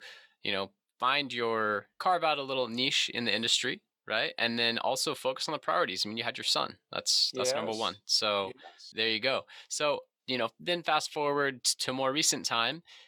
you know, find your carve out a little niche in the industry, right? And then also focus on the priorities. I mean, you had your son. That's that's yes. number one. So yes. there you go. So you know, then fast forward to more recent time,